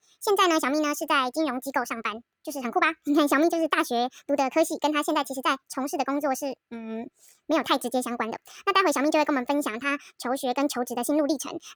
，现在呢小咪呢是在金融机构上班，就是很酷吧？你看小咪就是大学读的科系，跟他现在其实在从事的工作是嗯。没有太直接相关的。那待会小咪就会跟我们分享他求学跟求职的心路历程